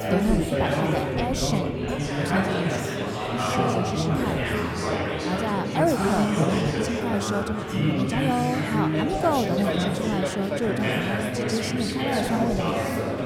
得我们一百块的 Action，好像是 Action 吧，跟我们说试试看好。然后叫 Eric，斗内我们一千块说中子通团队加油，还有 Amigo，斗内我们一千块说祝中子通之之新年快乐，希望未来